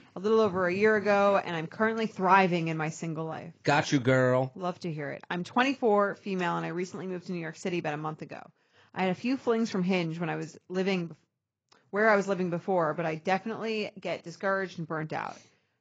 a little over a year ago and i'm currently thriving in my single life got you girl love to hear it i'm 24 female and i recently moved to new york city about a month ago i had a few flings from hinge when i was living where i was living before but i definitely get discouraged and burnt out